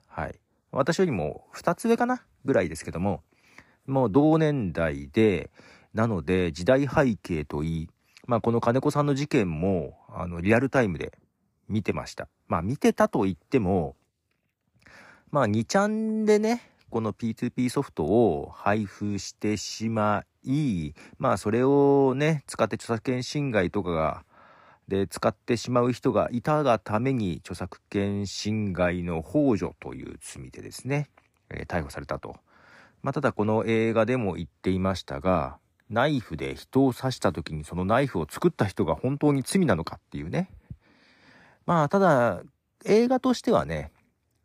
。はい。私よりも二つ上かなぐらいですけども。もう同年代で、なので時代背景といい。まあこの金子さんの事件も、あの、リアルタイムで見てました。まあ見てたと言っても、まあ2チャンでね、この P2P ソフトを配布してしまい、まあそれをね、使って著作権侵害とかが、で、使ってしまう人がいたがために著作権侵害のほ助という罪でですね、逮捕されたと。まあ、ただこの映画でも言っていましたが、ナイフで人を刺したときにそのナイフを作った人が本当に罪なのかっていうね。まあ、ただ、映画としてはね